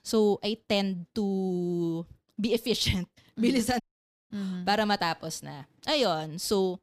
So, I tend to be efficient bilisan para matapos na ayun so